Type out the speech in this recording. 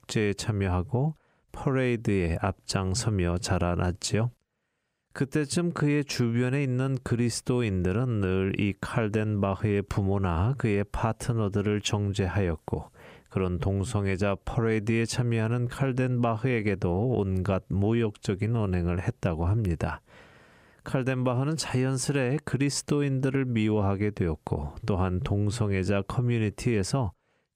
참여하고 퍼레이드에 앞장서며 자라났지요. 그때쯤 그의 주변에 있는 그리스도인들은 늘이 칼덴바흐의 부모나 그의 파트너들을 정죄하였고 그런 동성애자 퍼레이드에 참여하는 칼덴바흐에게도 온갖 모욕적인 언행을 했다고 합니다. 칼덴바흐는 자연스레 그리스도인들을 미워하게 되었고 또한 동성애자 커뮤니티에서